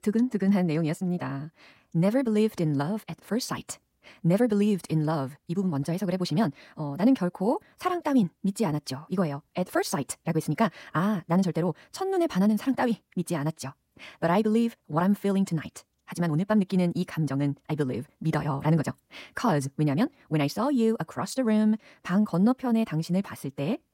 두근두근한 내용이었습니다. Never believed in love at first sight. Never believed in love. 이 부분 먼저 해석을 해보시면 어, 나는 결코 사랑 따윈 믿지 않았죠. 이거예요. At first sight. 라고 했으니까 아 나는 절대로 첫눈에 반하는 사랑 따위 믿지 않았죠. But I believe what I'm feeling tonight. 하지만 오늘 밤 느끼는 이 감정은 I believe 믿어요라는 거죠. Cause 왜냐하면 when I saw you across the room 방 건너편에 당신을 봤을 때